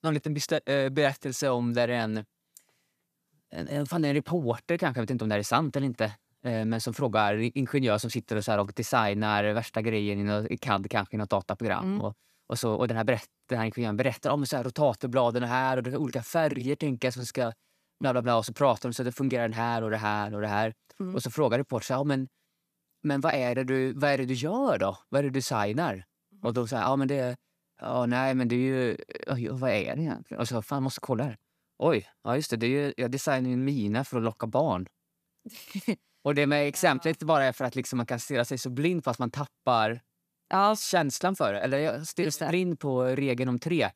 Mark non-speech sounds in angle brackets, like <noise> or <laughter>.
någon liten bestär, äh, berättelse om där en... En, en, en reporter kanske, jag vet inte om det är sant eller inte, eh, men som frågar ingenjör som sitter och, så här och designar värsta grejen i något, i KAD, kanske något dataprogram mm. och, och, så, och den, här berätt, den här ingenjören berättar om oh, här, rotatorbladerna här och det olika färger, tänker jag som ska bla, bla, bla, och så pratar de, så att det fungerar den här och det här och det här, mm. och så frågar en så oh, men, men vad, är det du, vad är det du gör då? Vad är det du designar? Mm. Och då säger oh, ja men det är oh, ja nej, men det är ju oh, oh, oh, vad är det egentligen? Och så fan jag måste kolla Oj! Ja just det. det är ju, jag designar mina för att locka barn. <laughs> Och Det med ja. exemplet bara är bara för att liksom man kan se sig så blind fast man tappar alltså. känslan. för Eller Jag stirrar mm. in på regeln om tre.